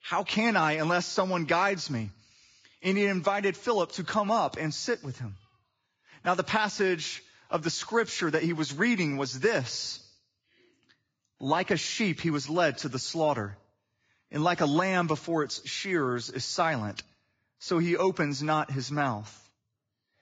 How can I unless someone guides me? And he invited Philip to come up and sit with him. Now, the passage of the scripture that he was reading was this Like a sheep, he was led to the slaughter, and like a lamb before its shearers is silent, so he opens not his mouth.